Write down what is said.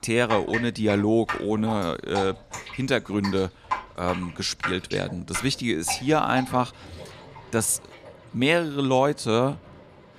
ohne Dialog, ohne äh, Hintergründe ähm, gespielt werden. Das Wichtige ist hier einfach, dass mehrere Leute